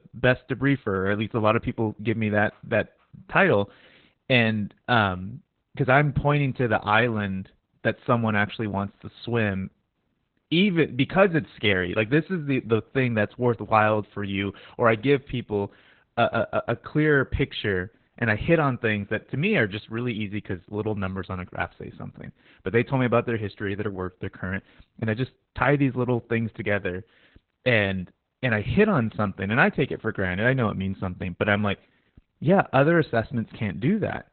best debriefer or at least a lot of people give me that that title and um because i'm pointing to the island that someone actually wants to swim even because it's scary like this is the the thing that's worthwhile for you or i give people a, a, a clearer picture and i hit on things that to me are just really easy because little numbers on a graph say something but they told me about their history their work their current and i just tie these little things together and and i hit on something and i take it for granted i know it means something but i'm like yeah other assessments can't do that